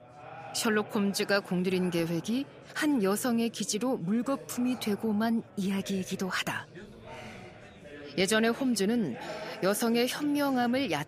셜록 홈즈가 공들인 계획이 한 여성의 기지로 물거품이 되고만 이야기이기도 하다. 예전에 홈즈는 여성의 현명함을